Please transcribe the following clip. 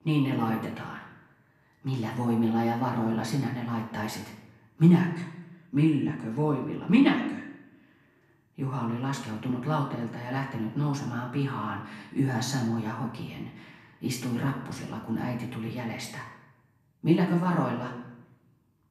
niin ne laitetaan. Millä voimilla ja varoilla sinä ne laittaisit. Minäkö? Milläkö voimilla, minäkö? Juha oli laskeutunut lauteelta ja lähtenyt nousemaan pihaan yhä samoja hokien, istui rappusilla, kun äiti tuli jälestä. Milläkö varoilla?